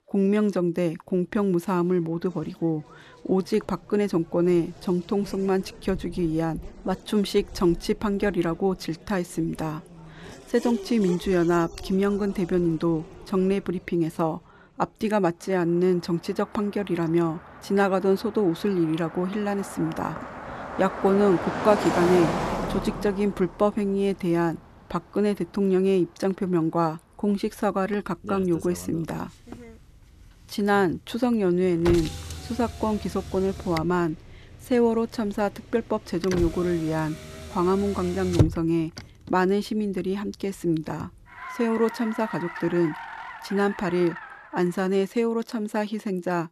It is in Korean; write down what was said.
공명정대, 공평무사함을 모두 버리고 오직 박근혜 정권의 정통성만 지켜주기 위한 맞춤식 정치 판결이라고 질타했습니다. 새정치민주연합 김영근 대변인도 정례브리핑에서 앞뒤가 맞지 않는 정치적 판결이라며 지나가던 소도 웃을 일이라고 힐난했습니다. 야권은 국가기관의 조직적인 불법행위에 대한 박근혜 대통령의 입장 표명과 공식 사과를 각각 요구했습니다. 지난 추석 연휴에는 수사권 기소권을 포함한 세월호 참사 특별법 제정 요구를 위한 광화문 광장 농성에 많은 시민들이 함께했습니다. 세월호 참사 가족들은 지난 8일 안산의 세월호 참사 희생자